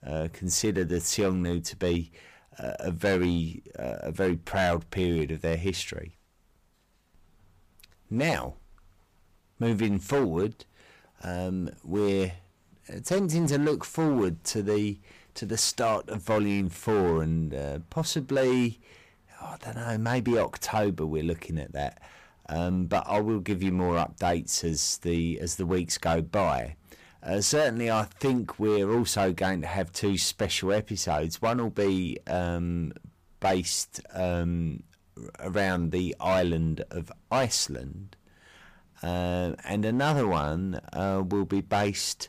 uh, consider the Xiongnu to be uh, a very uh, a very proud period of their history now moving forward um, we're attempting to look forward to the to the start of volume four and uh, possibly I don't know maybe October we're looking at that um, but I will give you more updates as the as the weeks go by uh, certainly, I think we're also going to have two special episodes. One will be um, based um, r- around the island of Iceland, uh, and another one uh, will be based